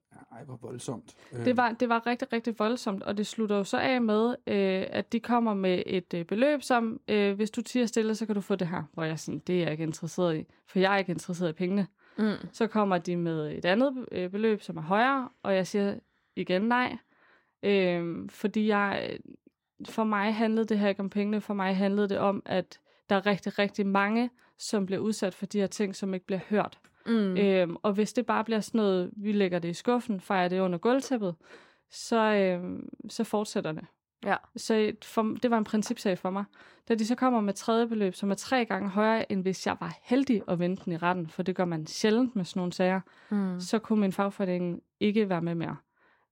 Ej, hvor voldsomt. Det var, det var rigtig, rigtig voldsomt, og det slutter jo så af med, at de kommer med et beløb, som, hvis du tiger stille, så kan du få det her. Hvor jeg er det er jeg ikke interesseret i, for jeg er ikke interesseret i pengene. Mm. Så kommer de med et andet beløb, som er højere, og jeg siger igen nej. Fordi jeg, for mig handlede det her ikke om pengene, for mig handlede det om, at der er rigtig, rigtig mange, som bliver udsat for de her ting, som ikke bliver hørt. Mm. Øhm, og hvis det bare bliver sådan noget Vi lægger det i skuffen, fejrer det under gulvtæppet så, øhm, så fortsætter det ja. Så for, det var en principsag for mig Da de så kommer med tredje beløb Som er tre gange højere End hvis jeg var heldig at vente den i retten For det gør man sjældent med sådan nogle sager mm. Så kunne min fagforening ikke være med mere